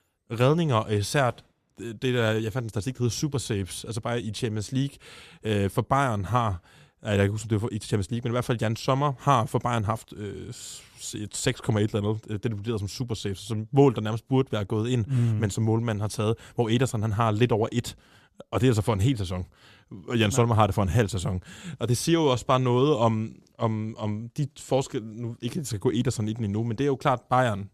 redninger, og især det, det der, jeg fandt en statistik, der hedder Super Saves, altså bare i Champions League, øh, for Bayern har jeg kan ikke huske, om det var i Champions League, men i hvert fald Jan Sommer har for Bayern haft et øh, 6,1 eller noget. Det er blevet som super safe, så som mål, der nærmest burde være gået ind, mm. men som målmanden har taget. Hvor Ederson, han har lidt over et, og det er altså for en hel sæson. Og Jan Sommer ja. har det for en halv sæson. Og det siger jo også bare noget om, om, om de forskelle, nu ikke at det skal gå Ederson i den endnu, men det er jo klart, at Bayern